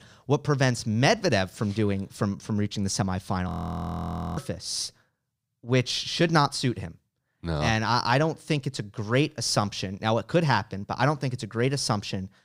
What prevents Medvedev from doing from from reaching the semifinal surface, which should not suit him. No. And I, I don't think it's a great assumption. Now, it could happen, but I don't think it's a great assumption